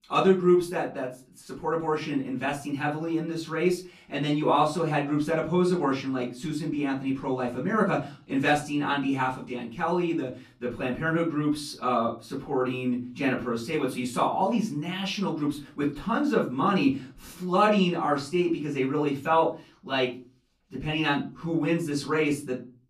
other groups that, that support abortion investing heavily in this race. And then you also had groups that oppose abortion, like Susan B. Anthony, Pro Life America, investing on behalf of Dan Kelly, the the Planned Parenthood groups uh, supporting Janet Pro Saywood. So you saw all these national groups with tons of money flooding our state because they really felt like, depending on who wins this race, that